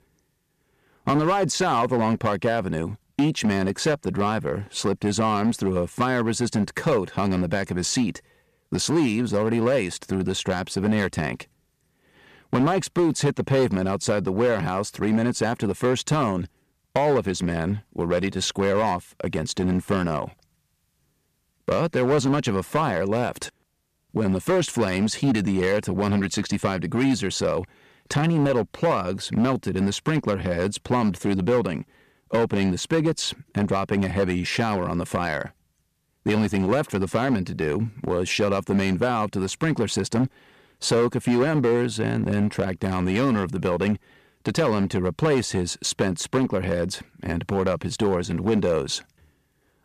on the ride south along park avenue each man except the driver slipped his arms through a fire resistant coat hung on the back of his seat the sleeves already laced through the straps of an air tank when mike's boots hit the pavement outside the warehouse 3 minutes after the first tone all of his men were ready to square off against an inferno but there wasn't much of a fire left when the first flames heated the air to 165 degrees or so tiny metal plugs melted in the sprinkler heads plumbed through the building opening the spigots and dropping a heavy shower on the fire the only thing left for the firemen to do was shut off the main valve to the sprinkler system, soak a few embers, and then track down the owner of the building to tell him to replace his spent sprinkler heads and board up his doors and windows.